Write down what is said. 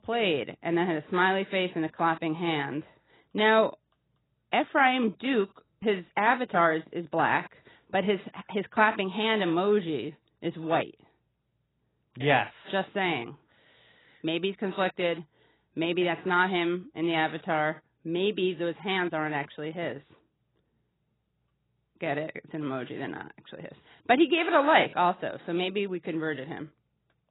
played, and then had a smiley face and a clapping hand. Now, Ephraim Duke, his avatar is, is black, but his, his clapping hand emoji is white. Yes. Just saying. Maybe he's conflicted. Maybe that's not him in the avatar. Maybe those hands aren't actually his. Get it, it's an emoji, they're not actually his, but he gave it a like also. So maybe we converted him.